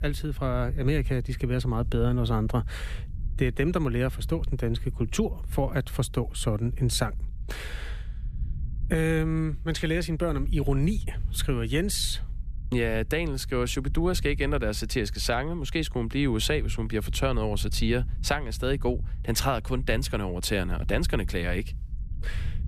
altid fra Amerika. De skal være så meget bedre end os andre. Det er dem, der må lære at forstå den danske kultur, for at forstå sådan en sang. Øhm, man skal lære sine børn om ironi, skriver Jens. Ja, Daniel skriver, at skal ikke ændre deres satiriske sange. Måske skulle hun blive i USA, hvis hun bliver fortørnet over satire. Sangen er stadig god. Den træder kun danskerne over tæerne, og danskerne klager ikke.